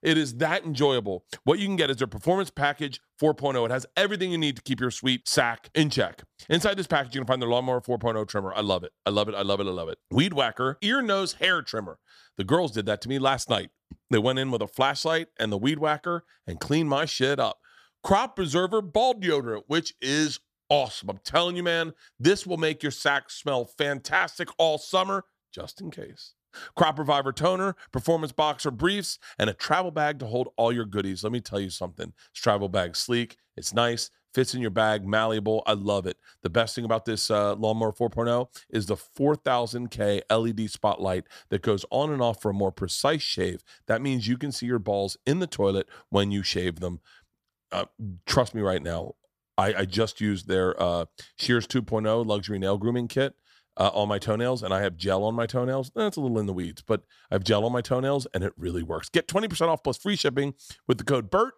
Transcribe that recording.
it is that enjoyable. What you can get is their performance package 4.0. It has everything you need to keep your sweet sack in check. Inside this package, you can find their lawnmower 4.0 trimmer. I love it. I love it. I love it. I love it. Weed whacker, ear, nose, hair trimmer. The girls did that to me last night. They went in with a flashlight and the weed whacker and cleaned my shit up. Crop preserver bald deodorant, which is awesome. I'm telling you, man, this will make your sack smell fantastic all summer, just in case. Crop reviver toner, performance boxer briefs, and a travel bag to hold all your goodies. Let me tell you something. This travel bag sleek, it's nice. Fits in your bag, malleable. I love it. The best thing about this uh, Lawnmower 4.0 is the 4000K LED spotlight that goes on and off for a more precise shave. That means you can see your balls in the toilet when you shave them. Uh, trust me right now, I, I just used their uh, Shears 2.0 luxury nail grooming kit. Uh, all my toenails, and I have gel on my toenails. That's a little in the weeds, but I have gel on my toenails, and it really works. Get 20% off plus free shipping with the code BERT